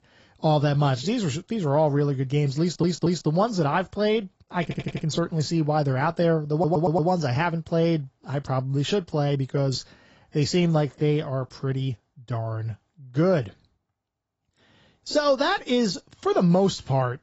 all that much. These are these are all really good games, at least the ones that I've played, I can certainly see why they're out there. The ones I haven't played, I probably should play because they seem like they are pretty darn good. So, that is for the most part,